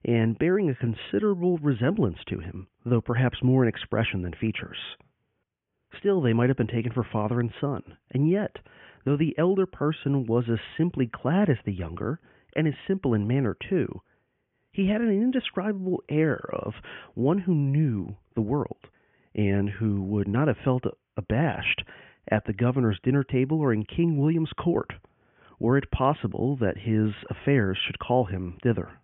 and bearing a considerable resemblance to him, though perhaps more in expression than features. Still, they might have been taken for father and son, and yet, though the elder person was as simply clad as the younger, and as simple in manner too, he had an indescribable air of one who knew the world, and who would not have felt abashed. At the governor's dinner table or in King William's court, were it possible that his affairs should call him thither.